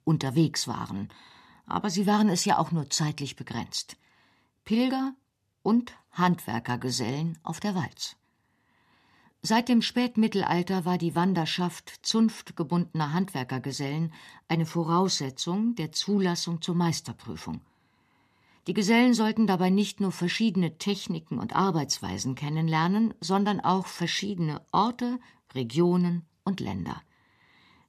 unterwegs waren, aber sie waren es ja auch nur zeitlich begrenzt Pilger und Handwerkergesellen auf der Walz. Seit dem Spätmittelalter war die Wanderschaft zunftgebundener Handwerkergesellen eine Voraussetzung der Zulassung zur Meisterprüfung. Die Gesellen sollten dabei nicht nur verschiedene Techniken und Arbeitsweisen kennenlernen, sondern auch verschiedene Orte, Regionen und Länder.